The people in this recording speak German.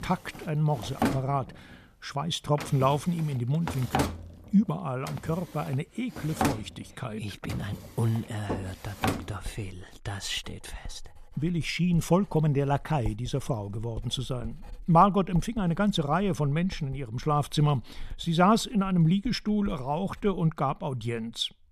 tackt ein Morseapparat. Schweißtropfen laufen ihm in die Mundwinkel. Überall am Körper eine ekle Feuchtigkeit. Ich bin ein unerhörter Dr. Phil, das steht fest. Billig schien vollkommen der Lakai dieser Frau geworden zu sein. Margot empfing eine ganze Reihe von Menschen in ihrem Schlafzimmer. Sie saß in einem Liegestuhl, rauchte und gab Audienz.